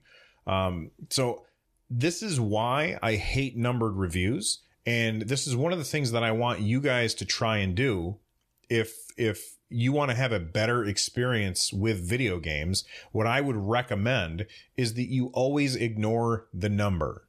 Um, so this is why I hate numbered reviews and this is one of the things that I want you guys to try and do if if you want to have a better experience with video games, what I would recommend is that you always ignore the number.